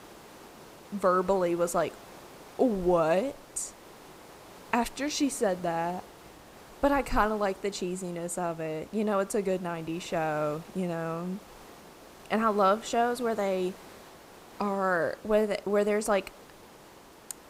verbally was like, what? After she said that. But I kind of like the cheesiness of it. You know, it's a good 90s show, you know? And I love shows where they are, where, they, where there's like